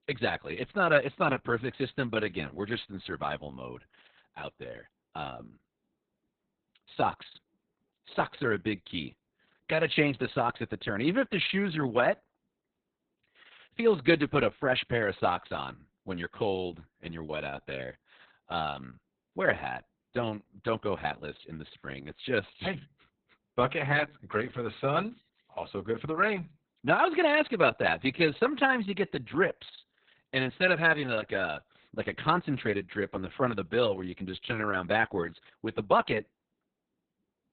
exactly it's not a it's not a perfect system but again we're just in survival mode out there um socks socks are a big key gotta change the socks at the turn even if the shoes are wet Feels good to put a fresh pair of socks on when you're cold and you're wet out there. Um, wear a hat. Don't don't go hatless in the spring. It's just hey, bucket hats great for the sun, also good for the rain. Now I was going to ask about that because sometimes you get the drips, and instead of having like a like a concentrated drip on the front of the bill where you can just turn it around backwards with the bucket,